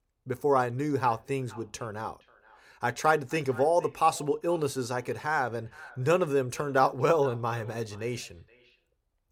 before I knew how things would turn out. I tried to think of all the possible illnesses I could have and none of them turned out well in my imagination.